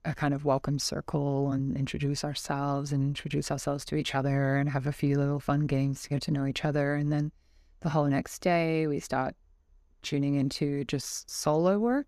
a kind of welcome circle and introduce ourselves and introduce ourselves to each other and have a few little fun games to get to know each other. And then the whole next day, we start tuning into just solo